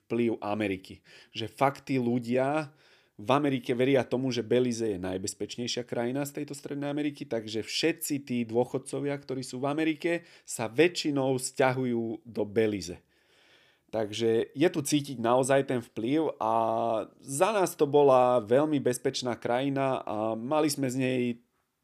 Ameriky. Že fakty ľudia. V Amerike veria tomu, že Belize je najbezpečnejšia krajina z tejto Strednej Ameriky, takže všetci tí dôchodcovia, ktorí sú v Amerike, sa väčšinou stiahujú do Belize. Takže je tu cítiť naozaj ten vplyv a za nás to bola veľmi bezpečná krajina a mali sme z nej